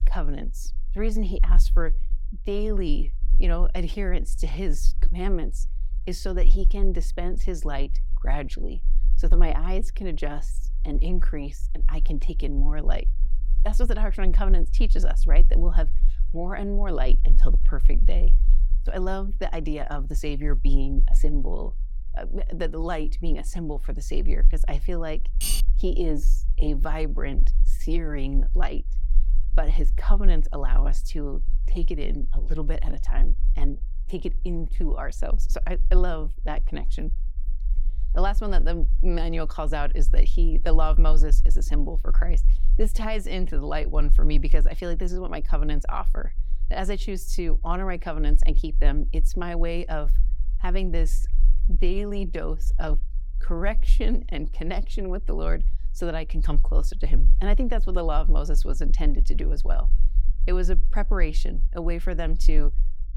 covenants the reason he asks for daily you know adherence to his commandments is so that he can dispense his light gradually so that my eyes can adjust and increase and i can take in more light that's what the doctrine and covenants teaches us right that we'll have more and more light until the perfect day so i love the idea of the savior being a symbol uh, the, the light being a symbol for the savior because i feel like he is a vibrant searing light but his covenants allow us to take it in a little bit at a time and take it into ourselves so i, I love that connection the last one that the manual calls out is that he the law of moses is a symbol for christ this ties into the light one for me because i feel like this is what my covenants offer as i choose to honor my covenants and keep them it's my way of having this daily dose of correction and connection with the lord so that i can come closer to him and i think that's what the law of moses was intended to do as well it was a preparation a way for them to